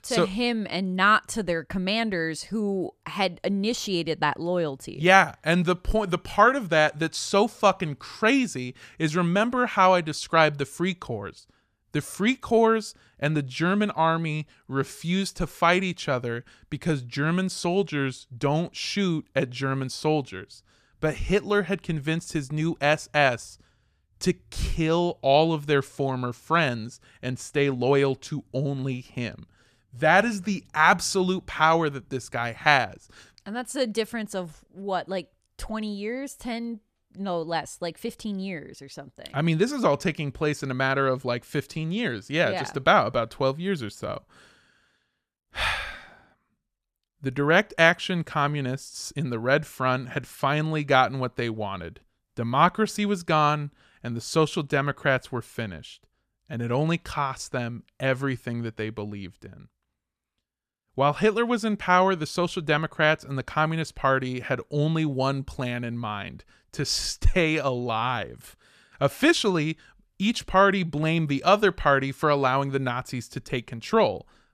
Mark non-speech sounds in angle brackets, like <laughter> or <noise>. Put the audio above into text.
to so, him and not to their commanders who had initiated that loyalty yeah and the point the part of that that's so fucking crazy is remember how i described the free corps the free corps and the german army refused to fight each other because german soldiers don't shoot at german soldiers but hitler had convinced his new SS to kill all of their former friends and stay loyal to only him. That is the absolute power that this guy has. And that's a difference of what, like 20 years, 10, no less, like 15 years or something. I mean, this is all taking place in a matter of like 15 years. Yeah, yeah. just about, about 12 years or so. <sighs> the direct action communists in the Red Front had finally gotten what they wanted. Democracy was gone. And the Social Democrats were finished, and it only cost them everything that they believed in. While Hitler was in power, the Social Democrats and the Communist Party had only one plan in mind to stay alive. Officially, each party blamed the other party for allowing the Nazis to take control,